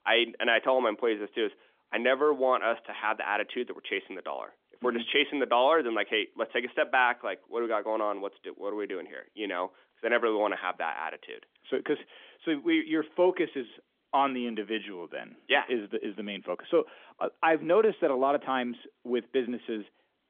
I and I tell all my employees this too is, I never want us to have the attitude that we're chasing the dollar. If we're mm-hmm. just chasing the dollar, then like, hey, let's take a step back. Like, what do we got going on? What's do, what are we doing here? You know? Because I never really want to have that attitude. So, because so we, your focus is on the individual, then yeah. is the is the main focus. So uh, I've noticed that a lot of times with businesses